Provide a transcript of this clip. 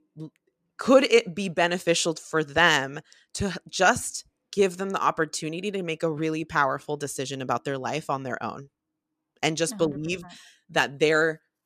could it be beneficial for them to just give them the opportunity to make a really powerful decision about their life on their own and just 100%. believe that they're